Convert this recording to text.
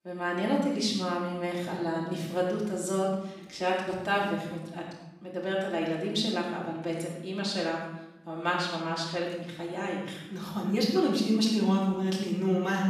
ומעניין אותי לשמוע ממך על הנפרדות הזאת, כשאת בתווך, את... מדברת על הילדים שלך, אבל בעצם אימא שלך ממש ממש חלק מחייך. נכון, יש דברים שאימא שלי רואה ואומרת לי, נו, מה?